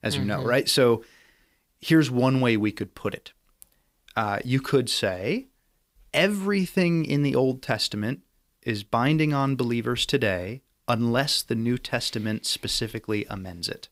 you know, right? So here's one way we could put it: uh, you could say everything in the Old Testament is binding on believers today, unless the New Testament specifically amends it.